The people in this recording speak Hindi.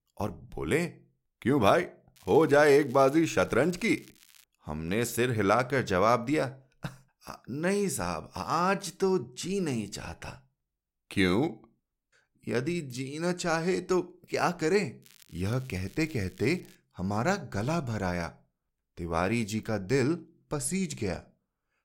और बोले क्यों भाई हो जाए एक बाजी शतरंज की हमने सिर हिलाकर जवाब दिया नहीं साहब आज तो जी नहीं चाहता क्यों यदि जीना चाहे तो क्या करें यह कहते कहते हमारा गला भर आया तिवारी जी का दिल पसीज गया